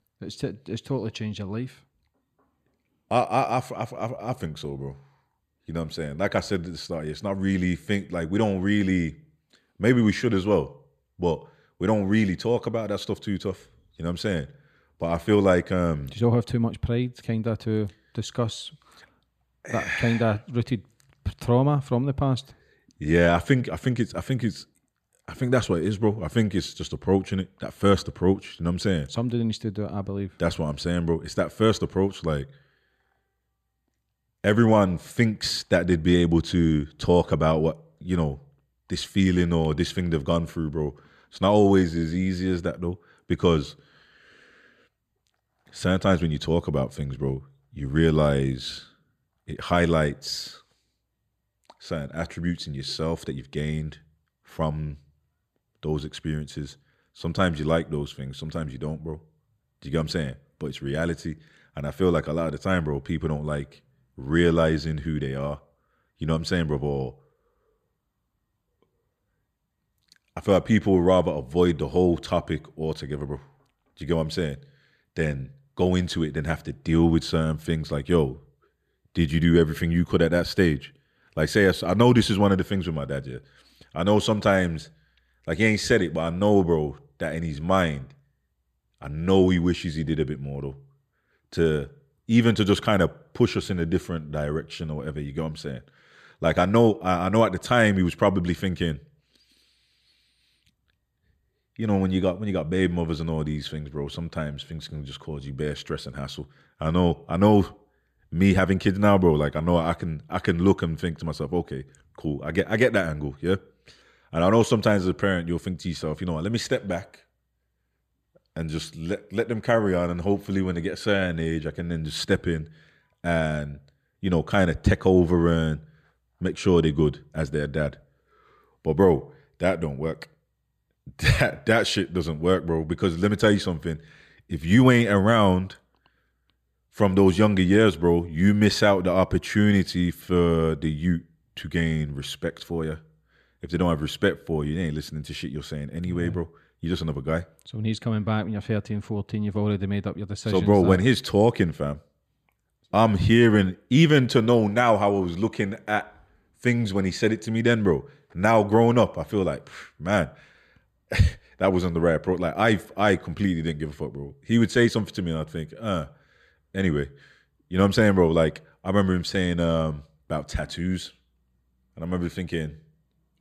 It's, t- it's totally changed your life. I, I, I, I, I, I think so, bro. You know what I'm saying? Like I said at the start, it's not really think like we don't really maybe we should as well, but we don't really talk about that stuff too tough. You know what I'm saying? But I feel like um Do you all have too much pride kinda to discuss? That kind of rooted trauma from the past. Yeah, I think I think it's I think it's I think that's what it is, bro. I think it's just approaching it. That first approach. You know what I'm saying? Somebody needs to do it, I believe. That's what I'm saying, bro. It's that first approach, like everyone thinks that they'd be able to talk about what, you know, this feeling or this thing they've gone through, bro. It's not always as easy as that though. Because sometimes when you talk about things, bro, you realize it highlights certain attributes in yourself that you've gained from those experiences. Sometimes you like those things, sometimes you don't, bro. Do you get what I'm saying? But it's reality. And I feel like a lot of the time, bro, people don't like realizing who they are. You know what I'm saying, bro? Or I feel like people would rather avoid the whole topic altogether, bro. Do you get what I'm saying? Then go into it, then have to deal with certain things like, yo. Did you do everything you could at that stage? Like, say, I know this is one of the things with my dad. Yeah, I know sometimes, like he ain't said it, but I know, bro, that in his mind, I know he wishes he did a bit more, though, to even to just kind of push us in a different direction or whatever. You get know what I'm saying? Like, I know, I know, at the time, he was probably thinking, you know, when you got when you got baby mothers and all these things, bro. Sometimes things can just cause you bear stress and hassle. I know, I know. Me having kids now, bro, like I know I can I can look and think to myself, okay, cool. I get I get that angle, yeah? And I know sometimes as a parent you'll think to yourself, you know, let me step back and just let let them carry on and hopefully when they get a certain age, I can then just step in and, you know, kind of take over and make sure they're good as their dad. But bro, that don't work. That that shit doesn't work, bro. Because let me tell you something. If you ain't around from those younger years, bro, you miss out the opportunity for the youth to gain respect for you. If they don't have respect for you, they ain't listening to shit you're saying anyway, okay. bro. You're just another guy. So when he's coming back, when you're 13, 14, you've already made up your decision. So, bro, there. when he's talking, fam, I'm hearing, even to know now how I was looking at things when he said it to me then, bro. Now, growing up, I feel like, man, that wasn't the right approach. Like, I I completely didn't give a fuck, bro. He would say something to me and I'd think, uh, Anyway, you know what I'm saying, bro? Like, I remember him saying um, about tattoos. And I remember thinking,